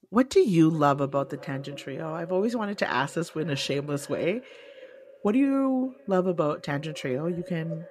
what do you love about the tangent trio i've always wanted to ask this in a shameless way what do you love about tangent trio you can